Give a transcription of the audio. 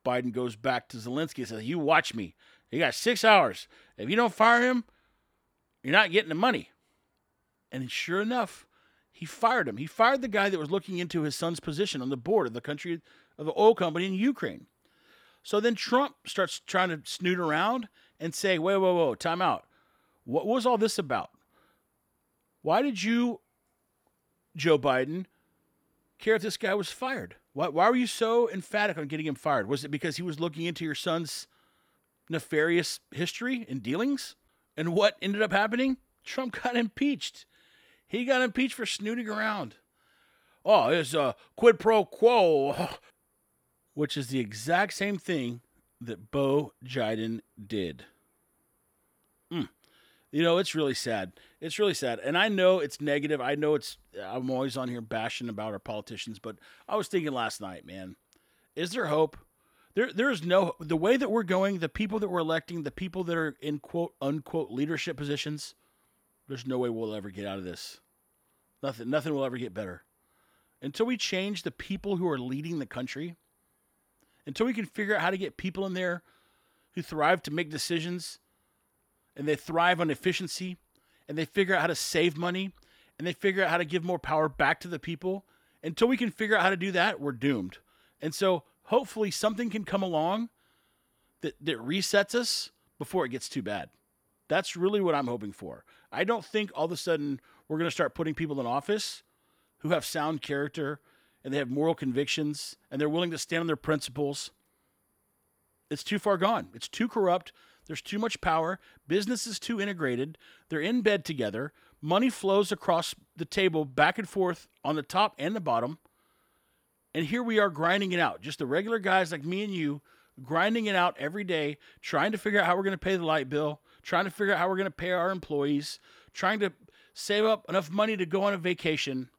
biden goes back to zelensky and says you watch me you got 6 hours if you don't fire him you're not getting the money and sure enough he fired him he fired the guy that was looking into his son's position on the board of the country of the oil company in ukraine so then Trump starts trying to snoot around and say, wait, whoa, whoa, time out. What was all this about? Why did you, Joe Biden, care if this guy was fired? Why, why were you so emphatic on getting him fired? Was it because he was looking into your son's nefarious history and dealings? And what ended up happening? Trump got impeached. He got impeached for snooting around. Oh, it's a uh, quid pro quo. Which is the exact same thing that Bo Jiden did. Mm. You know, it's really sad. It's really sad, and I know it's negative. I know it's. I'm always on here bashing about our politicians, but I was thinking last night, man, is there hope? There, there is no the way that we're going. The people that we're electing, the people that are in quote unquote leadership positions, there's no way we'll ever get out of this. Nothing, nothing will ever get better until we change the people who are leading the country. Until we can figure out how to get people in there who thrive to make decisions and they thrive on efficiency and they figure out how to save money and they figure out how to give more power back to the people, until we can figure out how to do that, we're doomed. And so hopefully something can come along that, that resets us before it gets too bad. That's really what I'm hoping for. I don't think all of a sudden we're going to start putting people in office who have sound character. And they have moral convictions and they're willing to stand on their principles. It's too far gone. It's too corrupt. There's too much power. Business is too integrated. They're in bed together. Money flows across the table, back and forth on the top and the bottom. And here we are grinding it out. Just the regular guys like me and you grinding it out every day, trying to figure out how we're going to pay the light bill, trying to figure out how we're going to pay our employees, trying to save up enough money to go on a vacation